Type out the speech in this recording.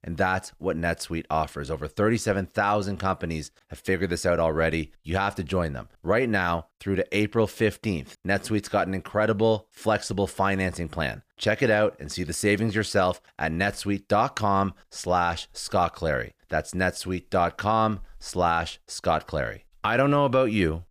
And that's what NetSuite offers. Over 37,000 companies have figured this out already. You have to join them. Right now, through to april 15th netsuite's got an incredible flexible financing plan check it out and see the savings yourself at netsuite.com slash scott clary that's netsuite.com slash scott clary I don't know about you,